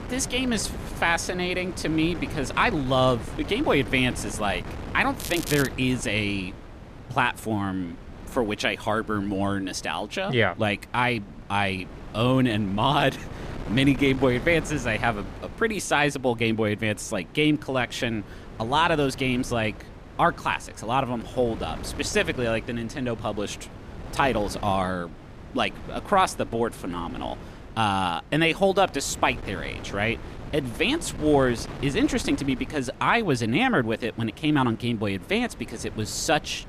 this game is fascinating to me because I love the Game Boy Advance. Is like I don't think there is a. Platform for which I harbor more nostalgia. Yeah, like I, I own and mod many Game Boy Advances. I have a, a pretty sizable Game Boy Advance like game collection. A lot of those games like are classics. A lot of them hold up. Specifically, like the Nintendo published titles are like across the board phenomenal. Uh, and they hold up despite their age, right? Advance Wars is interesting to me because I was enamored with it when it came out on Game Boy Advance because it was such